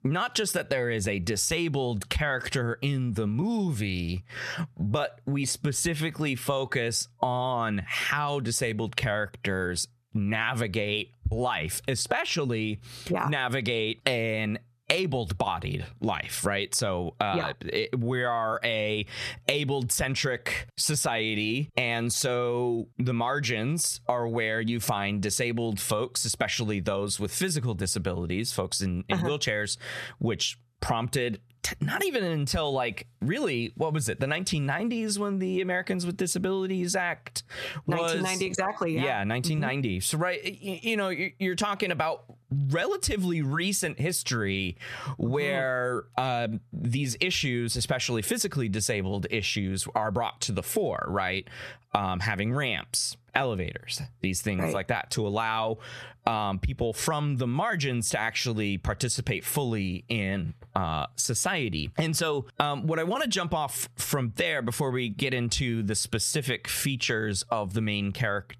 Not just that there is a disabled character in the movie, but we specifically focus on how disabled characters navigate life, especially navigate an abled-bodied life, right? So, uh, yeah. it, we are a able-centric society, and so the margins are where you find disabled folks, especially those with physical disabilities, folks in, in uh-huh. wheelchairs, which prompted t- not even until like really, what was it, the 1990s when the Americans with Disabilities Act was, 1990 exactly. Yeah, yeah 1990. Mm-hmm. So, right, y- you know, y- you're talking about. Relatively recent history where oh. uh, these issues, especially physically disabled issues, are brought to the fore, right? Um, having ramps, elevators, these things right. like that to allow um, people from the margins to actually participate fully in. Uh, society and so um, what i want to jump off from there before we get into the specific features of the main